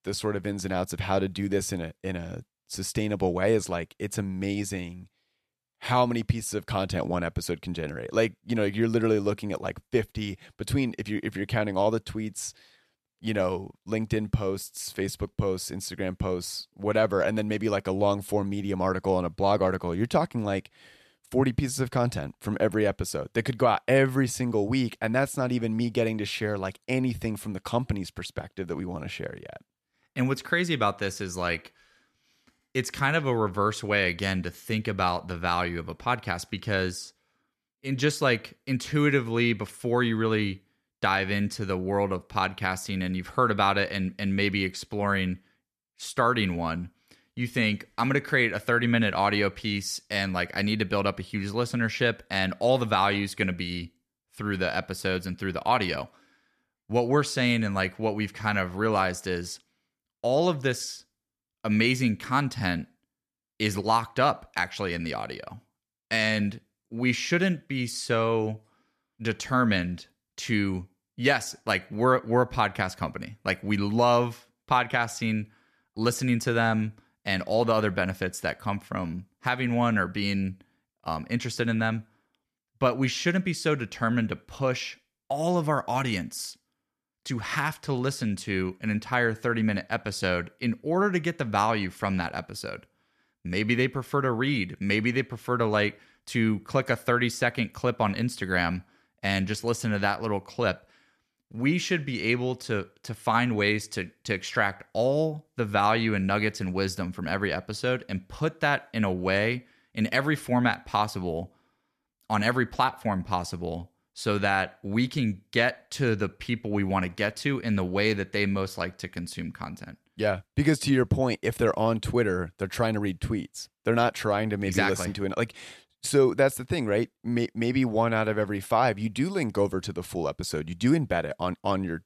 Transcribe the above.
the sort of ins and outs of how to do this in a in a sustainable way is like it's amazing how many pieces of content one episode can generate. Like you know you're literally looking at like fifty between if you if you're counting all the tweets, you know LinkedIn posts, Facebook posts, Instagram posts, whatever, and then maybe like a long form medium article and a blog article. You're talking like forty pieces of content from every episode that could go out every single week, and that's not even me getting to share like anything from the company's perspective that we want to share yet. And what's crazy about this is like it's kind of a reverse way again to think about the value of a podcast because in just like intuitively before you really dive into the world of podcasting and you've heard about it and and maybe exploring starting one you think I'm going to create a 30-minute audio piece and like I need to build up a huge listenership and all the value is going to be through the episodes and through the audio. What we're saying and like what we've kind of realized is all of this amazing content is locked up, actually, in the audio, and we shouldn't be so determined to yes, like we're we're a podcast company, like we love podcasting, listening to them, and all the other benefits that come from having one or being um, interested in them, but we shouldn't be so determined to push all of our audience. To have to listen to an entire 30 minute episode in order to get the value from that episode. Maybe they prefer to read. Maybe they prefer to like to click a 30 second clip on Instagram and just listen to that little clip. We should be able to, to find ways to, to extract all the value and nuggets and wisdom from every episode and put that in a way in every format possible, on every platform possible. So, that we can get to the people we want to get to in the way that they most like to consume content. Yeah. Because to your point, if they're on Twitter, they're trying to read tweets. They're not trying to maybe exactly. listen to it. Like, so, that's the thing, right? May- maybe one out of every five, you do link over to the full episode. You do embed it on, on your